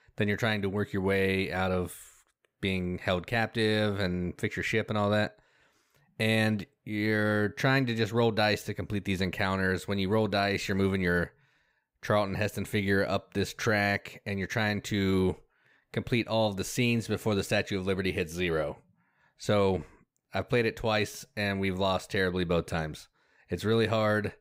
Then, you're trying to work your way out of being held captive and fix your ship and all that. And you're trying to just roll dice to complete these encounters. When you roll dice, you're moving your. Charlton Heston figure up this track and you're trying to complete all of the scenes before the Statue of Liberty hits zero. So I've played it twice and we've lost terribly both times. It's really hard,